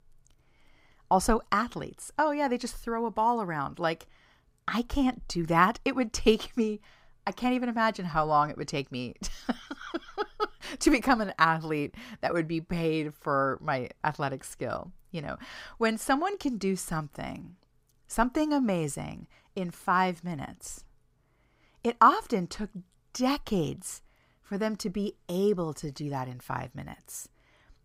Also, athletes. Oh, yeah, they just throw a ball around. Like, I can't do that. It would take me, I can't even imagine how long it would take me to become an athlete that would be paid for my athletic skill. You know, when someone can do something, something amazing in five minutes, it often took decades for them to be able to do that in five minutes.